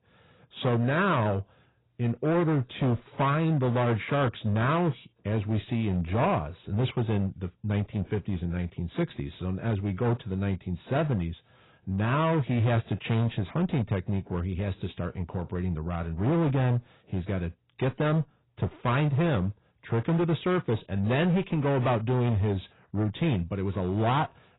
so now in order to find the large sharks, now as we see in Jaws, and this was in the 1950s and 1960s. So, as we go to the 1970s, now he has to change his hunting technique where he has to start incorporating the rod and reel again. He's got to get them to find him, trick him to the surface, and then he can go about doing his routine. But it was a lot